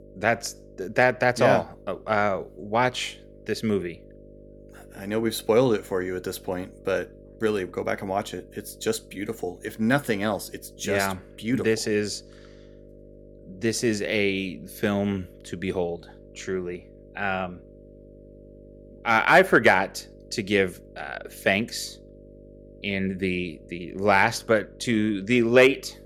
That's that. That's yeah. all. Uh, watch this movie. I know we've spoiled it for you at this point, but really go back and watch it. It's just beautiful. If nothing else, it's just yeah, beautiful. This is this is a film to behold, truly. Um, I, I forgot to give uh, thanks in the the last, but to the late